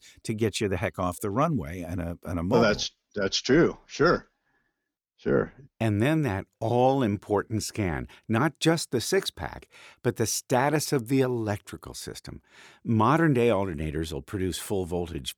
to get you the heck off the runway and a and a. Month. Well, that's that's true. Sure. Sure. And then that all important scan, not just the six pack, but the status of the electrical system. Modern day alternators will produce full voltage